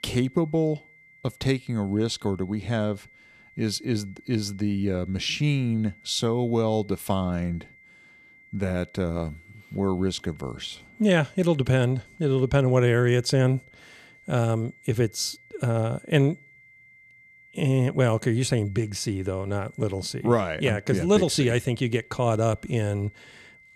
capable? Of taking a risk or do we have is is is the uh, machine so well defined that uh, we're risk averse? Yeah, it'll depend. It'll depend on what area it's in. Um if it's uh and, and well, okay, you're saying big C though, not little C. Right. Yeah, because yeah, little c, c I think you get caught up in